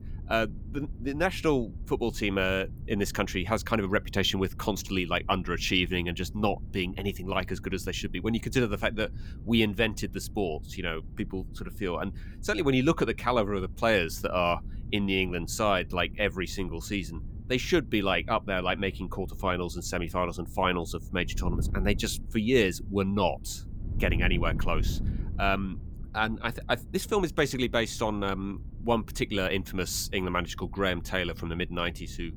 the, the national football team uh, in this country has kind of a reputation with constantly like underachieving and just not being anything like as good as they should be. when you consider the fact that we invented the sports, you know, people sort of feel. and certainly when you look at the caliber of the players that are in the england side, like every single season they should be like up there like making quarterfinals and semi finals and finals of major tournaments and they just for years were not getting anywhere close um and i, th- I th- this film is basically based on um one particular infamous england manager called graham taylor from the mid 90s who uh,